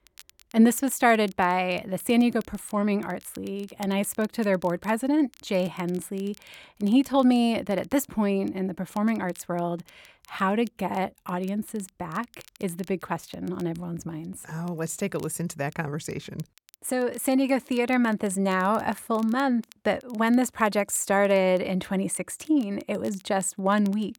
And this was started by the San Diego Performing Arts League. And I spoke to their board president, Jay Hensley. And he told me that at this point in the performing arts world, how to get audiences back is the big question on everyone's minds. Oh, let's take a listen to that conversation. So, San Diego Theater Month is now a full month. But when this project started in 2016, it was just one